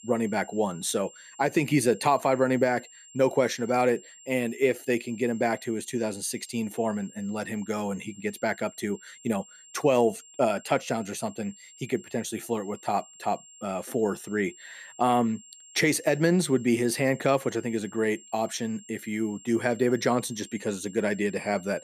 running back one so i think he's a top five running back no question about it and if they can get him back to his 2016 form and, and let him go and he gets back up to you know 12 uh, touchdowns or something he could potentially flirt with top top uh, four or three um, Chase Edmonds would be his handcuff, which I think is a great option if you do have David Johnson, just because it's a good idea to have that